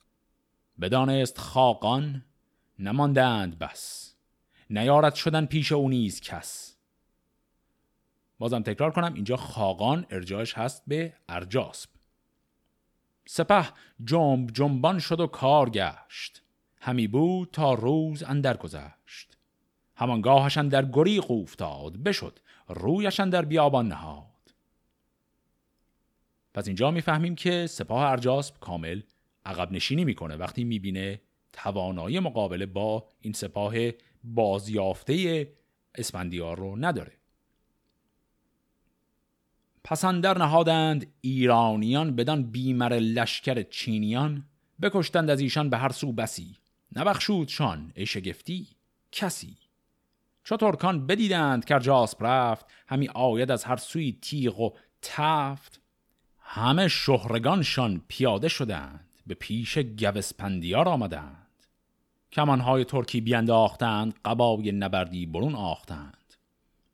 بدانست خاقان نماندند بس نیارت شدن پیش او نیز کس بازم تکرار کنم اینجا خاقان ارجاش هست به ارجاسب سپه جنب جنبان شد و کار گشت همی بود تا روز اندر گذشت همانگاهشان در گریق افتاد بشد رویشان در بیابان ها پس اینجا میفهمیم که سپاه ارجاسب کامل عقب نشینی میکنه وقتی میبینه توانایی مقابله با این سپاه بازیافته ای اسپندیار رو نداره پسندر نهادند ایرانیان بدان بیمار لشکر چینیان بکشتند از ایشان به هر سو بسی نبخشود شان اشگفتی کسی چطورکان بدیدند که جاسپ رفت همی آید از هر سوی تیغ و تفت همه شهرگانشان پیاده شدند به پیش گوسپندیار آمدند کمانهای ترکی بینداختند یه نبردی برون آختند